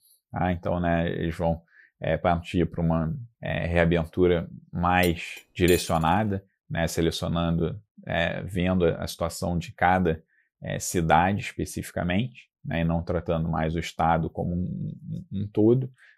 ah, então né, eles vão é, Partir para uma é, reabertura mais direcionada, né, selecionando, é, vendo a situação de cada é, cidade especificamente, né, e não tratando mais o Estado como um, um todo.